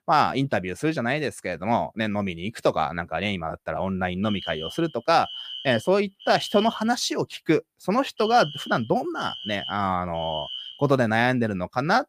まあ、インタビューするじゃないですけれども、ね、飲みに行くとか、なんかね、今だったらオンライン飲み会をするとか、ね、そういった人の話を聞く。その人が普段どんな、ね、あの、ことで悩んでるのかな